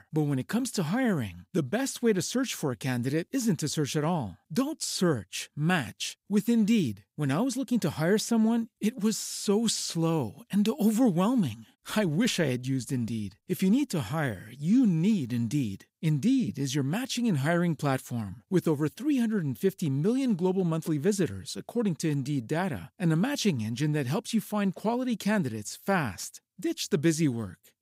But when it comes to hiring, the best way to search for a candidate isn't to search at all. Don't search, match. With Indeed, when I was looking to hire someone, it was so slow and overwhelming. I wish I had used Indeed. If you need to hire, you need Indeed. Indeed is your matching and hiring platform with over 350 million global monthly visitors, according to Indeed data, and a matching engine that helps you find quality candidates fast. Ditch the busy work.